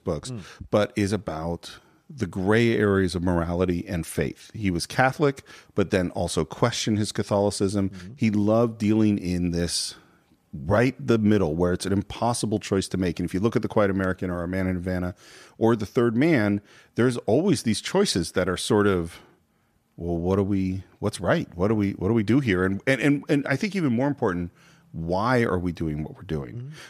books mm. but is about the gray areas of morality and faith he was catholic but then also questioned his catholicism mm-hmm. he loved dealing in this right the middle where it's an impossible choice to make and if you look at the quiet american or a man in havana or the third man there's always these choices that are sort of well what do we what's right what do we what do we do here and, and and and i think even more important why are we doing what we're doing